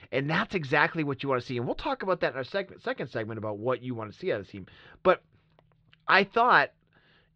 And that's exactly what you want to see. And we'll talk about that in our second, second segment about what you want to see out of the team. But I thought,